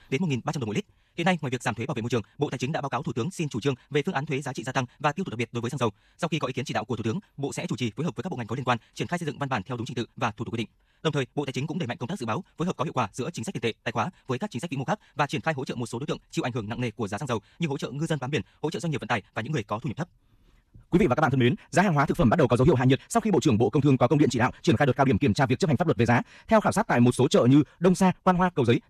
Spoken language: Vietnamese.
đến 1.300 đồng mỗi lít. Hiện nay, ngoài việc giảm thuế bảo vệ môi trường, Bộ Tài chính đã báo cáo Thủ tướng xin chủ trương về phương án thuế giá trị gia tăng và tiêu thụ đặc biệt đối với xăng dầu. Sau khi có ý kiến chỉ đạo của Thủ tướng, Bộ sẽ chủ trì phối hợp với các bộ ngành có liên quan triển khai xây dựng văn bản theo đúng trình tự và thủ tục quy định. Đồng thời, Bộ Tài chính cũng đẩy mạnh công tác dự báo, phối hợp có hiệu quả giữa chính sách tiền tệ, tài khóa với các chính sách vĩ mô khác và triển khai hỗ trợ một số đối tượng chịu ảnh hưởng nặng nề của giá xăng dầu như hỗ trợ ngư dân bám biển, hỗ trợ doanh nghiệp vận tải và những người có thu nhập thấp. Quý vị và các bạn thân mến, giá hàng hóa thực phẩm bắt đầu có dấu hiệu hạ nhiệt sau khi Bộ trưởng Bộ Công Thương có công điện chỉ đạo triển khai đợt cao điểm kiểm tra việc chấp hành pháp luật về giá. Theo khảo sát tại một số chợ như Đông Sa, Quan Hoa, Cầu Giấy,